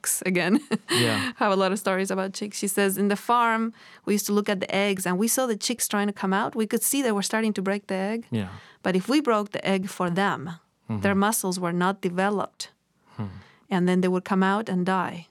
again yeah. i have a lot of stories about chicks she says in the farm we used to look at the eggs and we saw the chicks trying to come out we could see they were starting to break the egg yeah. but if we broke the egg for them mm-hmm. their muscles were not developed hmm. and then they would come out and die yeah.